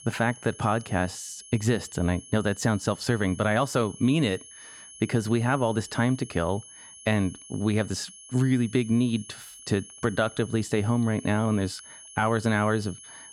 the fact that podcasts exist and i know that sounds self-serving but i also mean it because we have all this time to kill and we have this really big need to, to productively stay home right now and there's hours and hours of,